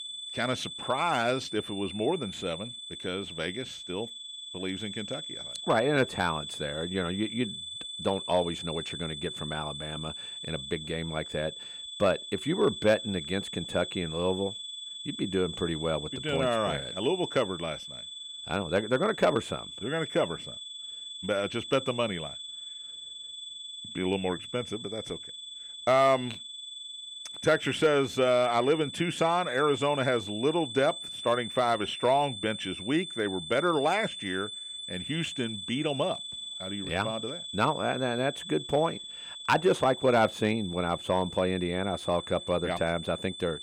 Kind of surprised if it was more than seven because Vegas still believes in Kentucky. I think right and the talents there. You know, you you don't always know what you're going to get from Alabama in a big game like that. But if you were betting against Kentucky and Louisville, you'd be doing pretty well with you're the doing points. All right, now, Louisville covered last night. I don't know. They're, they're going to cover some. They're going to cover some. But just bet the money line. Be a little more expensive, but that's okay. Um. Texter says uh, i live in tucson arizona has little depth starting five is strong bench is weak they were better last year and houston beat them up how do you yeah. respond to that no that's a good point i just like what i've seen when i saw them play indiana i saw a couple other yeah. times i think they're